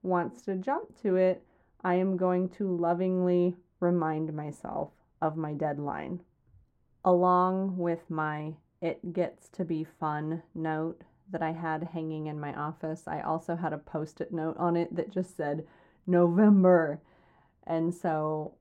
wants to jump to it, I am going to lovingly remind myself of my deadline. Along with my It Gets to Be Fun note that I had hanging in my office, I also had a post it note on it that just said November. And so,